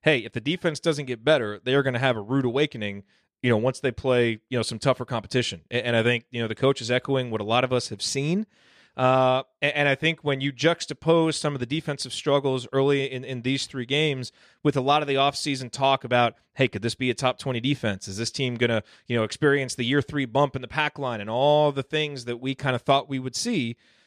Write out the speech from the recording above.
hey, if the defense doesn't get better, they are going to have a rude awakening, you know, once they play, you know, some tougher competition. And I think, you know, the coach is echoing what a lot of us have seen. Uh and I think when you juxtapose some of the defensive struggles early in, in these three games with a lot of the offseason talk about hey could this be a top 20 defense is this team going to you know experience the year 3 bump in the pack line and all the things that we kind of thought we would see